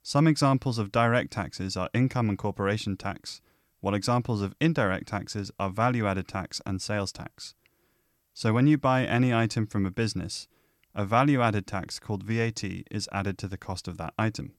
Some examples of direct taxes are income and corporation tax, while examples of indirect taxes are value added tax and sales tax. So, when you buy any item from a business, a value added tax called VAT is added to the cost of that item.